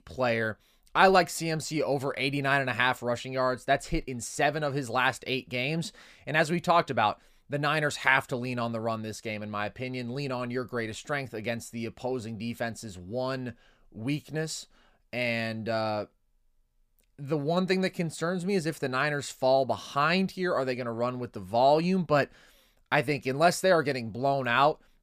player. I like CMC over 89 and a half rushing yards. That's hit in seven of his last eight games. And as we talked about, the Niners have to lean on the run this game, in my opinion. Lean on your greatest strength against the opposing defense's one weakness. And uh the one thing that concerns me is if the Niners fall behind here, are they gonna run with the volume? But I think unless they are getting blown out,